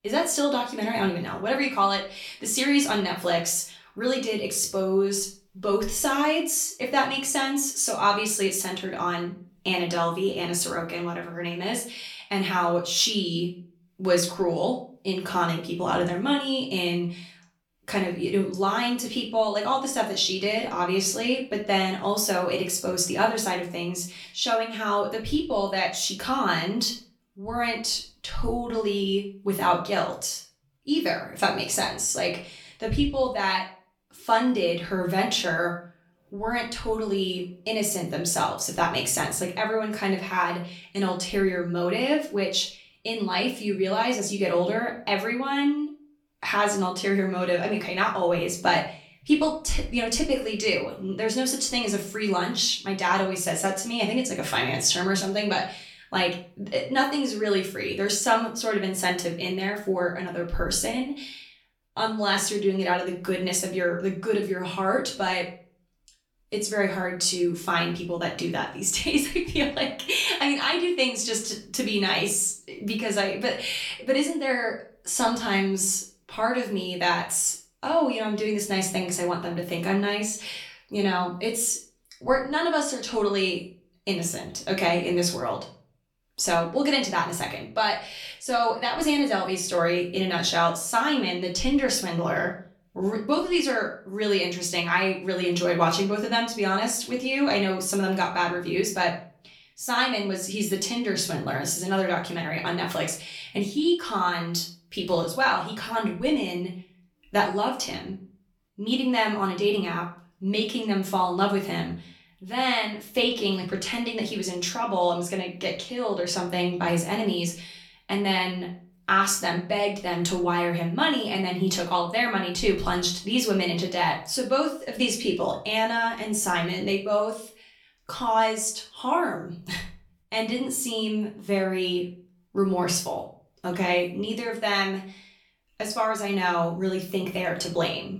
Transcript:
Is that still a documentary? I don't even know. Whatever you call it, the series on Netflix really did expose both sides, if that makes sense. So, obviously, it's centered on Anna Delvey, Anna Sorokin, whatever her name is, and how she was cruel in conning people out of their money, in kind of you know, lying to people, like all the stuff that she did, obviously. But then also, it exposed the other side of things, showing how the people that she conned weren't totally without guilt either if that makes sense like the people that funded her venture weren't totally innocent themselves if that makes sense like everyone kind of had an ulterior motive which in life you realize as you get older everyone has an ulterior motive i mean okay not always but people t- you know typically do there's no such thing as a free lunch my dad always says that to me i think it's like a finance term or something but like nothing's really free. There's some sort of incentive in there for another person unless you're doing it out of the goodness of your the good of your heart, but it's very hard to find people that do that these days, I feel like. I mean, I do things just to, to be nice because I but but isn't there sometimes part of me that's oh, you know, I'm doing this nice thing because I want them to think I'm nice. You know, it's we're none of us are totally innocent, okay, in this world so we'll get into that in a second but so that was anna delvey's story in a nutshell simon the tinder swindler r- both of these are really interesting i really enjoyed watching both of them to be honest with you i know some of them got bad reviews but simon was he's the tinder swindler this is another documentary on netflix and he conned people as well he conned women that loved him meeting them on a dating app making them fall in love with him then faking, like pretending that he was in trouble and was going to get killed or something by his enemies, and then asked them, begged them to wire him money. And then he took all of their money too, plunged these women into debt. So both of these people, Anna and Simon, they both caused harm and didn't seem very remorseful. Okay. Neither of them. As far as I know, really think they're to blame.